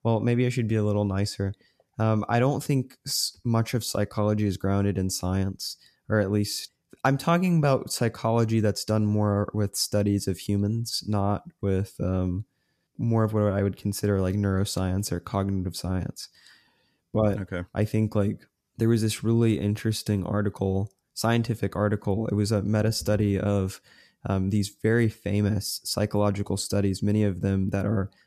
well maybe i should be a little nicer Um, i don't think much of psychology is grounded in science or at least I'm talking about psychology that's done more with studies of humans, not with um, more of what I would consider like neuroscience or cognitive science. But okay. I think like there was this really interesting article, scientific article. It was a meta study of um, these very famous psychological studies, many of them that are